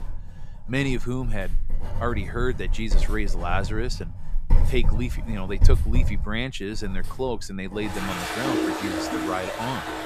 many of whom had already heard that Jesus raised Lazarus and take leafy, you know, they took leafy branches and their cloaks and they laid them on the ground for Jesus to ride on.